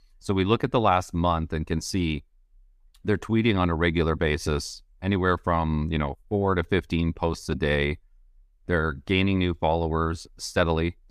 so we look at the last month and can see they're tweeting on a regular basis anywhere from you know four to 15 posts a day they're gaining new followers steadily